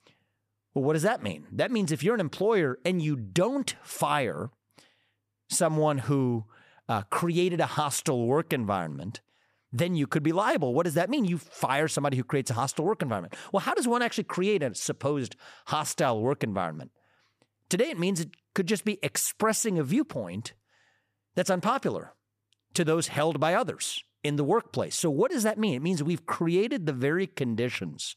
Well, what does that mean? That means if you're an employer and you don't fire someone who uh, created a hostile work environment, then you could be liable. What does that mean? You fire somebody who creates a hostile work environment. Well, how does one actually create a supposed hostile work environment? Today, it means it could just be expressing a viewpoint that's unpopular to those held by others in the workplace so what does that mean it means we've created the very conditions